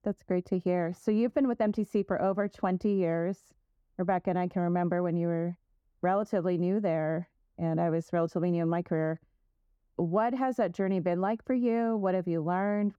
that's great to hear. So, you've been with MTC for over 20 years. Rebecca and I can remember when you were relatively new there, and I was relatively new in my career. What has that journey been like for you? What have you learned?